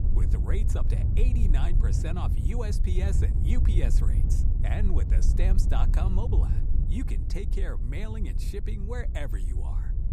With rates up to 89% off USPS and UPS rates. And with the Stamps.com mobile app, you can take care of mailing and shipping wherever you are.